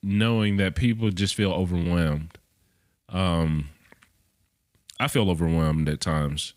knowing that people just feel overwhelmed. Um, I feel overwhelmed at times.